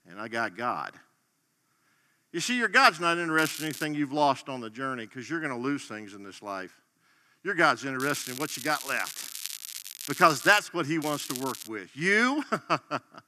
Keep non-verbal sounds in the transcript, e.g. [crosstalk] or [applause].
And I got God. You see, your God's not interested in anything you've lost on the journey because you're going to lose things in this life. Your God's interested in what you got left because that's what he wants to work with. You. [laughs]